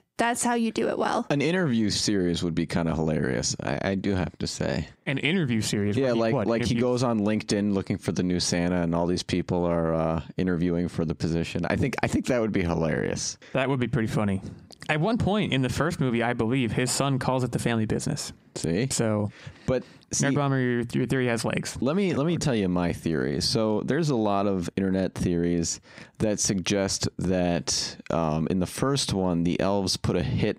That's how you do it. Well, an interview series would be kind of hilarious. I, I do have to say, an interview series. Right? Yeah, like what? like Interviews. he goes on LinkedIn looking for the new Santa, and all these people are uh, interviewing for the position. I think I think that would be hilarious. That would be pretty funny. At one point in the first movie, I believe his son calls it the family business. See, so but nerd bomber, your theory has legs. Let me let me tell you my theory. So there's a lot of internet theories. That suggest that um, in the first one the elves put a hit